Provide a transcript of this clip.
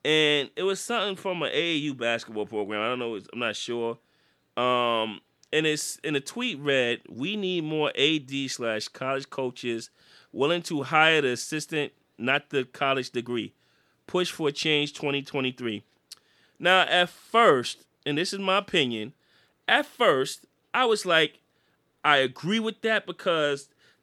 and it was something from an AAU basketball program. I don't know; I'm not sure. Um, and it's in the tweet read, "We need more AD slash college coaches willing to hire the assistant, not the college degree. Push for a change 2023." Now, at first, and this is my opinion, at first I was like, "I agree with that," because